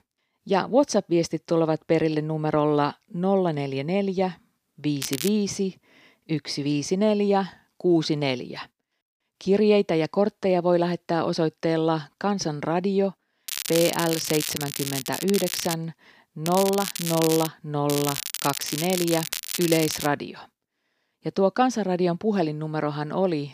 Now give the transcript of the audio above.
ja WhatsApp-viestit tulevat perille numerolla 044 55 154 64. Kirjeitä ja kortteja voi lähettää osoitteella Kansanradio PL 79 00024 Yleisradio. Ja tuo Kansanradion puhelinnumerohan oli